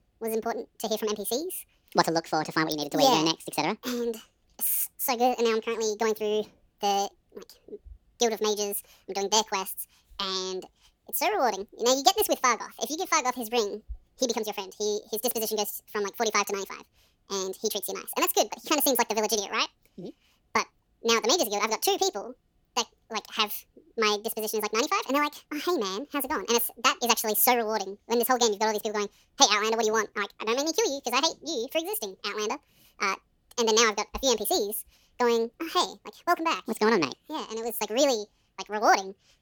was important to hear from NPCs, what to look for to find what you needed, to where yeah. you go next, etc. And it's so good. And now I'm currently going through the like guild of mages I'm doing their quests and it's so rewarding you know you get this with fargoth if you give fargoth his ring he becomes your friend he his disposition goes from like 45 to 95 and he treats you nice and that's good but he kind of seems like the village idiot right mm-hmm. but now at the mages guild I've got two people that like have my disposition is like ninety-five, and they're like, "Oh, hey, man, how's it going?" And it's that is actually so rewarding when this whole game you've got all these people going, "Hey, Outlander, what do you want?" I'm like, "Don't make me kill you because I hate you for existing, Outlander." Uh, and then now I've got a few NPCs going, "Oh, hey, like, welcome back." What's going on, mate? Yeah, and it was like really, like rewarding,